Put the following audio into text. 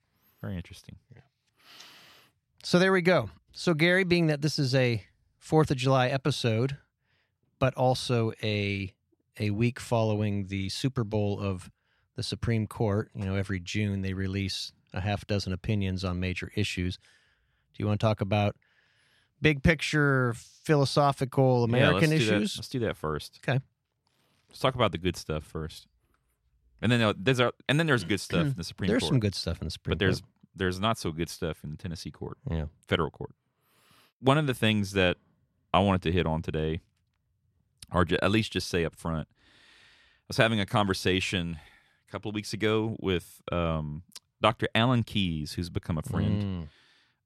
Very interesting. Yeah. So there we go. So Gary, being that this is a Fourth of July episode, but also a a week following the Super Bowl of the Supreme Court, you know, every June they release a half dozen opinions on major issues. Do you want to talk about big picture philosophical American yeah, let's issues? Do let's do that first. Okay, let's talk about the good stuff first, and then there's, our, and then there's good stuff in the Supreme there's Court. There's some good stuff in the Supreme but Court, but there's there's not so good stuff in the Tennessee Court, yeah, federal court. One of the things that I wanted to hit on today, or at least just say up front, I was having a conversation. Couple of weeks ago, with um, Dr. Alan Keyes, who's become a friend mm.